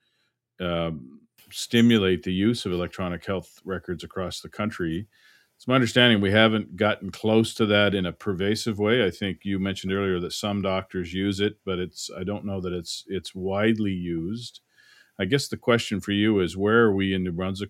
uh, stimulate the use of electronic health records across the country. So my understanding: we haven't gotten close to that in a pervasive way. I think you mentioned earlier that some doctors use it, but it's—I don't know—that it's it's widely used. I guess the question for you is: where are we in New